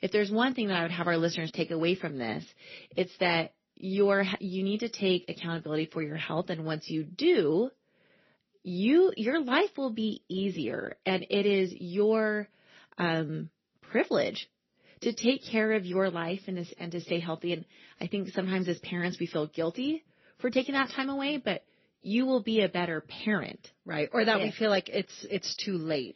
if there's one thing that i would have our listeners take away from this it's that you you need to take accountability for your health and once you do you your life will be easier and it is your um privilege to take care of your life and to stay healthy and i think sometimes as parents we feel guilty for taking that time away but you will be a better parent right or that if. we feel like it's it's too